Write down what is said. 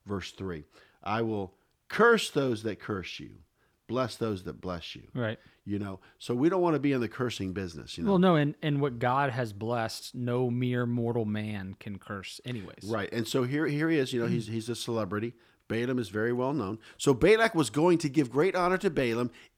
verse 3 i will curse those that curse you Bless those that bless you. Right. You know, so we don't want to be in the cursing business, you know. Well, no, and, and what God has blessed, no mere mortal man can curse, anyways. Right. And so here here he is, you know, he's he's a celebrity. Balaam is very well known. So Balak was going to give great honor to Balaam